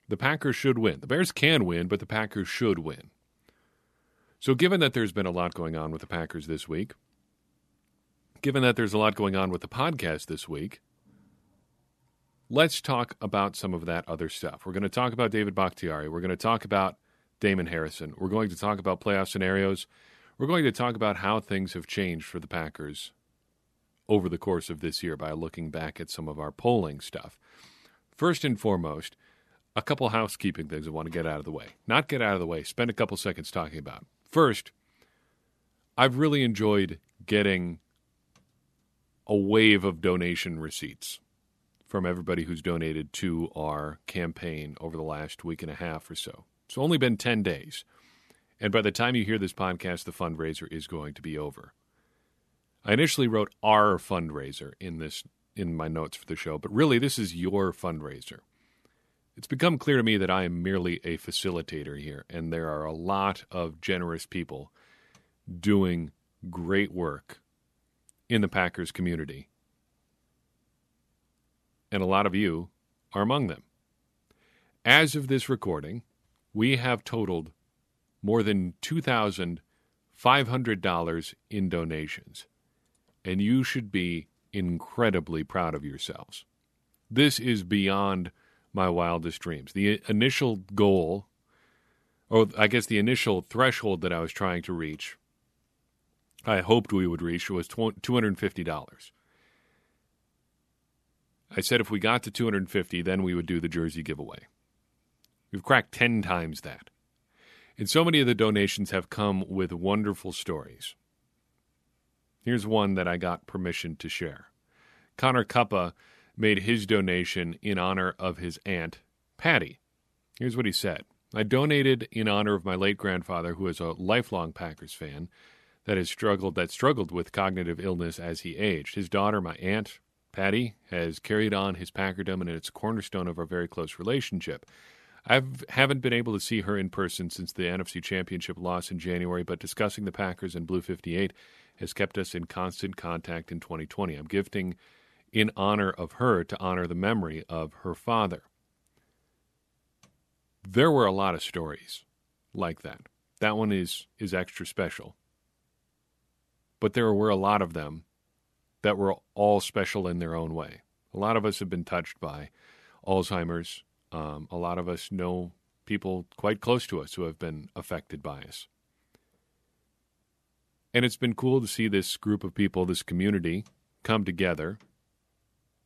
the Packers should win. The Bears can win, but the Packers should win. So, given that there's been a lot going on with the Packers this week, given that there's a lot going on with the podcast this week, let's talk about some of that other stuff. We're going to talk about David Bakhtiari. We're going to talk about Damon Harrison. We're going to talk about playoff scenarios. We're going to talk about how things have changed for the Packers. Over the course of this year, by looking back at some of our polling stuff. First and foremost, a couple housekeeping things I want to get out of the way. Not get out of the way, spend a couple seconds talking about. Them. First, I've really enjoyed getting a wave of donation receipts from everybody who's donated to our campaign over the last week and a half or so. It's only been 10 days. And by the time you hear this podcast, the fundraiser is going to be over. I initially wrote our fundraiser in, this, in my notes for the show, but really, this is your fundraiser. It's become clear to me that I am merely a facilitator here, and there are a lot of generous people doing great work in the Packers community, and a lot of you are among them. As of this recording, we have totaled more than $2,500 in donations. And you should be incredibly proud of yourselves. This is beyond my wildest dreams. The initial goal or I guess the initial threshold that I was trying to reach, I hoped we would reach was 250 dollars. I said, if we got to 250, then we would do the Jersey giveaway. We've cracked 10 times that. And so many of the donations have come with wonderful stories. Here's one that I got permission to share. Connor Cuppa made his donation in honor of his aunt, Patty. Here's what he said. I donated in honor of my late grandfather who is a lifelong Packers fan that has struggled that struggled with cognitive illness as he aged. His daughter, my aunt Patty, has carried on his Packerdom and it's a cornerstone of our very close relationship. I haven't been able to see her in person since the NFC Championship loss in January, but discussing the Packers and Blue 58 has kept us in constant contact in 2020. I'm gifting in honor of her to honor the memory of her father. There were a lot of stories like that. That one is, is extra special. But there were a lot of them that were all special in their own way. A lot of us have been touched by Alzheimer's. Um, a lot of us know people quite close to us who have been affected by us. And it's been cool to see this group of people, this community, come together